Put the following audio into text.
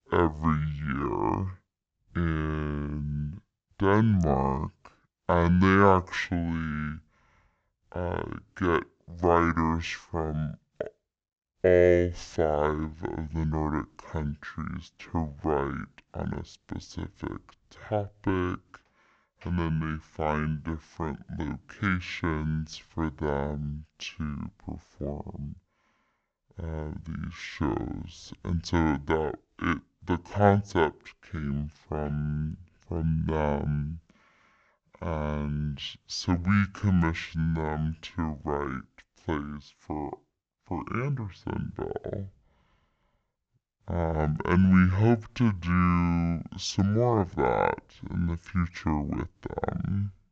every year in Denmark, and they actually uh, get writers from all five of the Nordic countries to write on a specific topic, and then they find different locations for them to perform uh, these shows. And so that it, the concept came from from them, and so we commissioned them to write plays for for Andersonville, um, and we hope to do some more of that in the future with them.